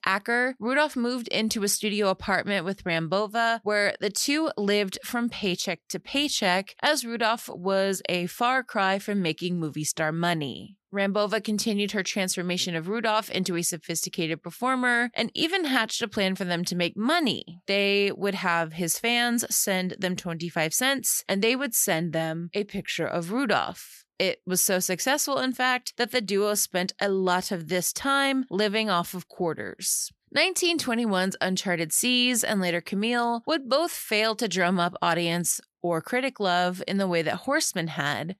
Acker, Rudolph moved into a studio apartment with Rambova where the two lived from paycheck to paycheck, as Rudolph was a far cry from making movie star money. Rambova continued her transformation of Rudolph into a sophisticated performer and even hatched a plan for them to make money. They would have his fans send them 25 cents and they would send them a picture of Rudolph. It was so successful, in fact, that the duo spent a lot of this time living off of quarters. 1921's Uncharted Seas and later Camille would both fail to drum up audience. Or critic love in the way that Horseman had,